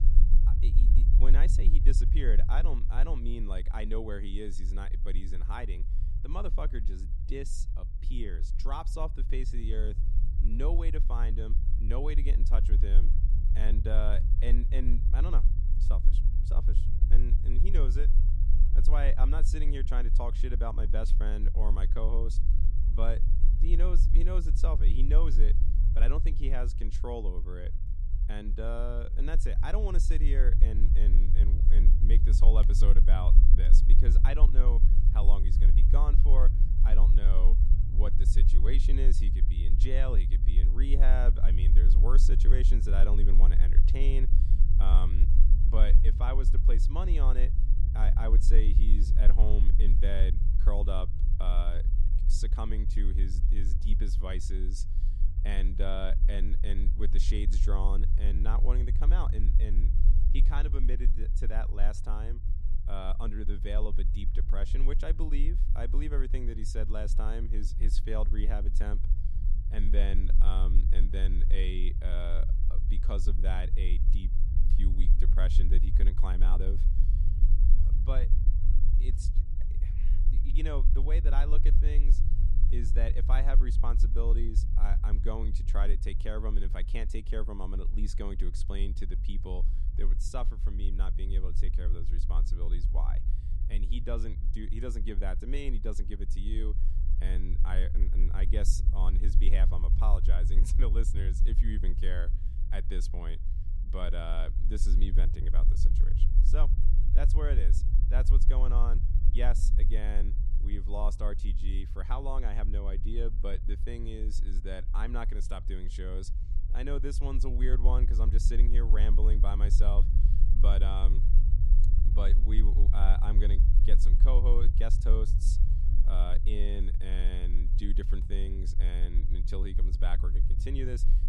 I, it, it, when I say he disappeared i don't I don't mean like I know where he is he's not but he's in hiding. the motherfucker just disappears, drops off the face of the earth, no way to find him, no way to get in touch with him and uh and and I don't know selfish selfish and and he knows it. That's why I'm not sitting here trying to talk shit about my best friend or my co-host, but he knows he knows itself. He knows it, but I don't think he has control over it. and, uh, and that's it. I don't want to sit here and, and, and, and make this whole episode about this because I don't know how long he's gonna be gone for. I don't know what the situation is. He could be in jail, he could be in rehab. I mean there's worse situations that I don't even want to entertain. Um, but if I was to place money on it, I, I would say he's at home in bed, curled up, uh, succumbing to his his deepest vices and uh, and and with the shades drawn and not wanting to come out. And, and he kind of admitted to that last time uh, under the veil of a deep depression, which I believe I believe everything that he said last time, his his failed rehab attempt. And then um, and then a uh, because of that, a deep few week depression that he couldn't climb out of but it's you know the way that i look at things is that if i have responsibilities I, i'm going to try to take care of them and if i can't take care of them i'm at least going to explain to the people that would suffer from me not being able to take care of those responsibilities why and he doesn't do he doesn't give that to me and he doesn't give it to you and i and, and i guess on his behalf i'm apologizing to the listeners if you even care at this point but uh this is me venting about the situation so that's where it is that's what's going on yes again we've lost rtg for how long i have no idea but the thing is is that i'm not going to stop doing shows i know this one's a weird one because i'm just sitting here rambling by myself but um but we uh, i'm going to get some co-host guest hosts uh, in and do different things and until he comes back we're going to continue this